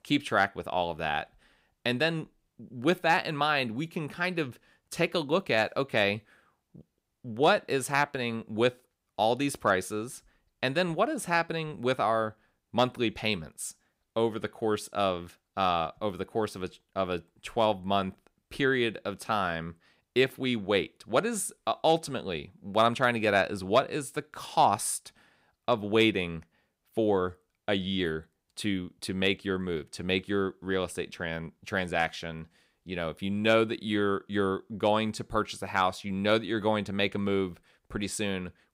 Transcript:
keep track with all of that. And then with that in mind, we can kind of take a look at, okay, what is happening with all these prices? And then what is happening with our monthly payments over the course of uh, over the course of a, of a 12 month period of time? if we wait what is ultimately what i'm trying to get at is what is the cost of waiting for a year to to make your move to make your real estate tran, transaction you know if you know that you're you're going to purchase a house you know that you're going to make a move pretty soon